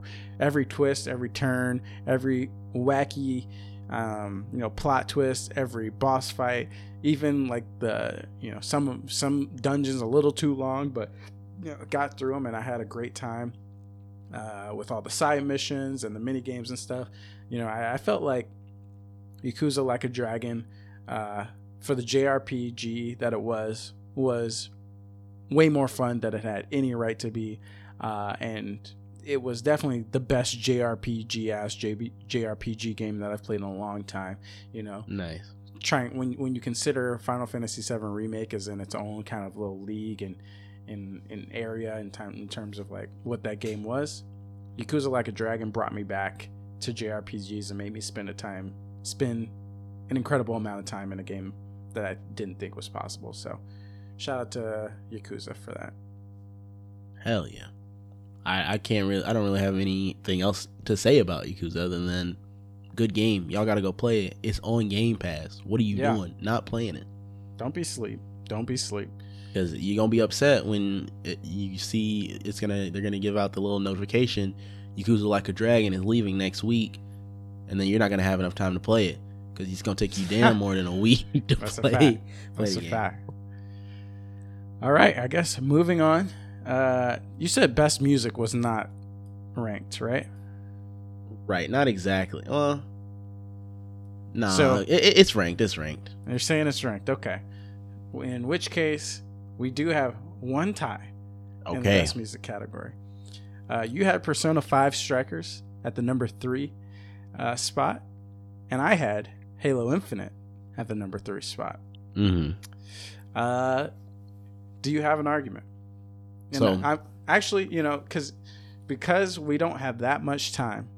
every twist every turn every wacky um, you know plot twist every boss fight even like the you know some some dungeons a little too long but you know got through them and i had a great time uh, with all the side missions and the mini games and stuff you know i, I felt like Yakuza Like a Dragon, uh, for the JRPG that it was, was way more fun than it had any right to be. Uh, and it was definitely the best JRPG ass JRPG game that I've played in a long time, you know. Nice. Trying when when you consider Final Fantasy Seven remake is in its own kind of little league and in in area and time in terms of like what that game was, Yakuza Like a Dragon brought me back to JRPGs and made me spend a time Spend an incredible amount of time in a game that I didn't think was possible. So, shout out to Yakuza for that. Hell yeah! I, I can't really I don't really have anything else to say about Yakuza other than good game. Y'all gotta go play it. It's on Game Pass. What are you yeah. doing? Not playing it? Don't be sleep. Don't be sleep. Because you're gonna be upset when it, you see it's gonna they're gonna give out the little notification. Yakuza like a dragon is leaving next week. And then you're not gonna have enough time to play it because it's gonna take you damn more than a week to That's play. a, fact. Play That's the a game. fact. All right, I guess moving on. Uh, you said best music was not ranked, right? Right, not exactly. Well, no. Nah, so it, it's ranked. It's ranked. You're saying it's ranked, okay? In which case, we do have one tie okay. in the best music category. Uh, you had Persona Five Strikers at the number three uh spot and i had halo infinite at the number three spot mm-hmm. uh do you have an argument and so i'm actually you know because because we don't have that much time